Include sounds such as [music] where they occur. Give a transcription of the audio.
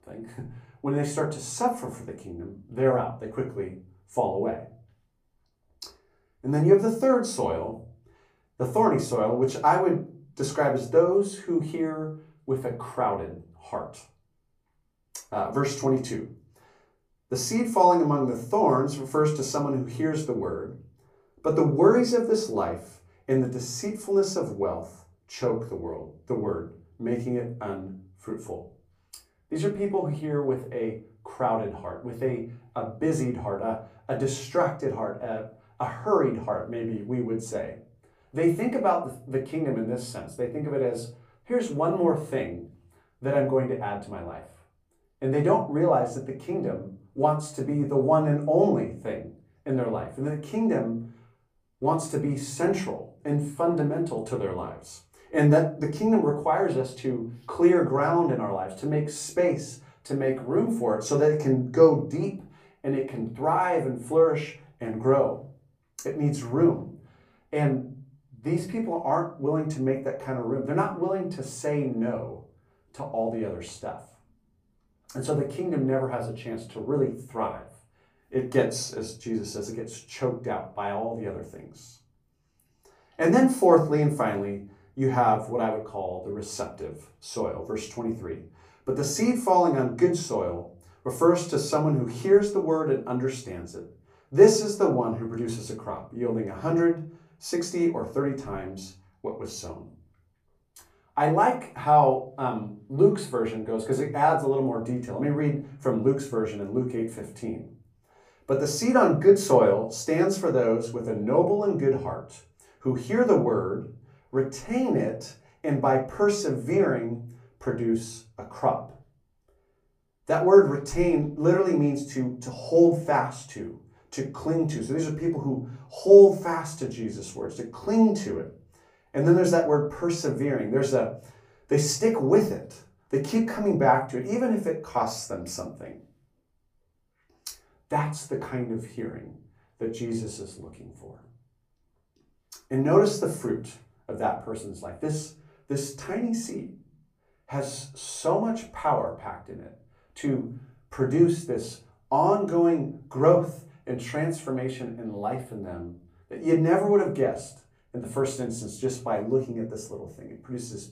[laughs] When they start to suffer for the kingdom, they're out, they quickly fall away. And then you have the third soil, the thorny soil, which I would describe as those who hear with a crowded heart." Uh, verse 22. "The seed falling among the thorns refers to someone who hears the word, but the worries of this life and the deceitfulness of wealth choke the world, the word, making it unfruitful. These are people here with a crowded heart, with a, a busied heart, a, a distracted heart, a, a hurried heart, maybe we would say. They think about the kingdom in this sense. They think of it as here's one more thing that I'm going to add to my life. And they don't realize that the kingdom wants to be the one and only thing in their life, and the kingdom wants to be central and fundamental to their lives and that the kingdom requires us to clear ground in our lives to make space to make room for it so that it can go deep and it can thrive and flourish and grow it needs room and these people aren't willing to make that kind of room they're not willing to say no to all the other stuff and so the kingdom never has a chance to really thrive it gets as jesus says it gets choked out by all the other things and then fourthly and finally you have what i would call the receptive soil verse 23 but the seed falling on good soil refers to someone who hears the word and understands it this is the one who produces a crop yielding 160 or 30 times what was sown i like how um, luke's version goes because it adds a little more detail let me read from luke's version in luke 8 15. but the seed on good soil stands for those with a noble and good heart who hear the word retain it and by persevering produce a crop that word retain literally means to, to hold fast to to cling to so these are people who hold fast to jesus words to cling to it and then there's that word persevering there's a they stick with it they keep coming back to it even if it costs them something that's the kind of hearing that jesus is looking for and notice the fruit of that person's life. This, this tiny seed has so much power packed in it to produce this ongoing growth and transformation and life in them that you never would have guessed in the first instance just by looking at this little thing. It produces